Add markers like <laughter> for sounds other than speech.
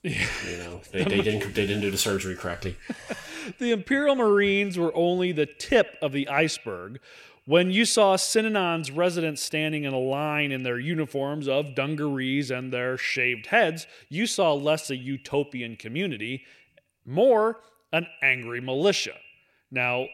Yeah. You know, they, they, didn't, they didn't do the surgery correctly. <laughs> the Imperial Marines were only the tip of the iceberg. When you saw Sinanon's residents standing in a line in their uniforms of dungarees and their shaved heads, you saw less a utopian community, more an angry militia. Now,